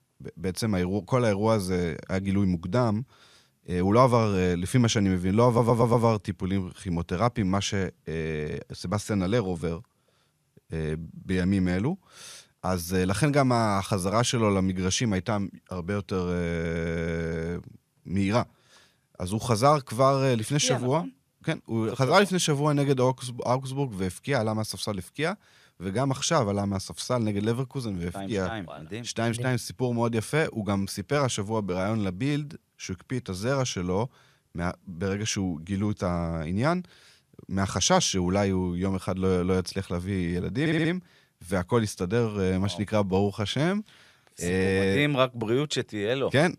uh, כל האירוע הזה היה גילוי מוקדם, הוא לא עבר, לפי מה שאני מבין, לא עבר טיפולים כימותרפיים, מה שסבסטיין אלר עובר בימים אלו. אז לכן גם החזרה שלו למגרשים הייתה הרבה יותר מהירה. אז הוא חזר כבר לפני שבוע, כן, הוא חזר לפני שבוע נגד אוקסבורג והפקיע, עלה מהספסל הפקיע, וגם עכשיו עלה מהספסל נגד לברקוזן והפקיע. שתיים שתיים, שתיים, סיפור מאוד יפה. הוא גם סיפר השבוע בריאיון לבילד, שהקפיא את הזרע שלו, ברגע שהוא גילו את העניין, מהחשש שאולי הוא יום אחד לא יצליח להביא ילדים והכל יסתדר, מה שנקרא ברוך השם. זה מדהים רק בריאות שתהיה לו. כן,